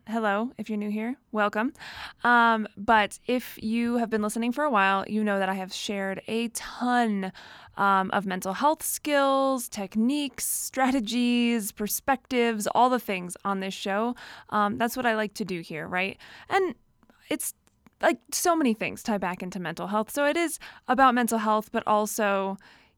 hello. If you're new here, welcome. Um, but if you have been listening for a while, you know that I have shared a ton um, of mental health skills, techniques, strategies, perspectives, all the things on this show. Um, that's what I like to do here, right? And it's like so many things tie back into mental health. So, it is about mental health, but also